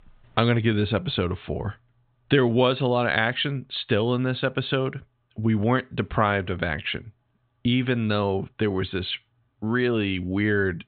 I'm gonna give this episode a four. There was a lot of action still in this episode. We weren't deprived of action, even though there was this really weird